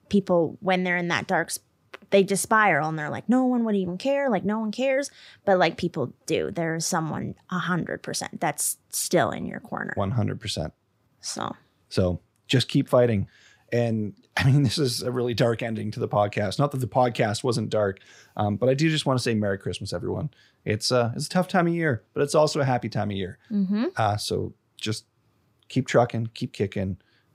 people when they're in that dark they just spiral and they're like no one would even care like no one cares but like people do there's someone 100% that's still in your corner 100% so so just keep fighting and I mean, this is a really dark ending to the podcast. Not that the podcast wasn't dark, um, but I do just want to say Merry Christmas, everyone. It's, uh, it's a tough time of year, but it's also a happy time of year. Mm-hmm. Uh, so just keep trucking, keep kicking.